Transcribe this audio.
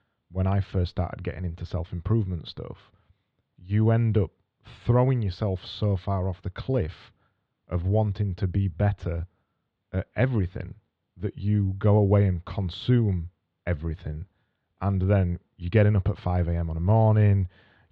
When I first started getting into self improvement stuff, you end up throwing yourself so far off the cliff of wanting to be better at everything that you go away and consume everything. And then you're getting up at 5 a.m. on a morning,